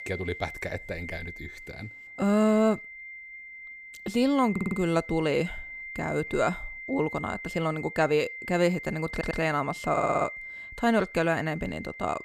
tuli pätkä, että en käynyt yhtään? Öö, silloin kyllä tuli käytyä ulkona. Että silloin niinku kävi, kävi sitten, niin treenaamassa tai nyrkkeilyä enemmän, niin tota,